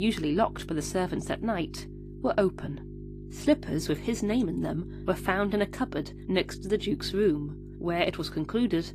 usually locked by the servants at night, were open. Slippers with his name in them were found in a cupboard next to the Duke's room, where it was concluded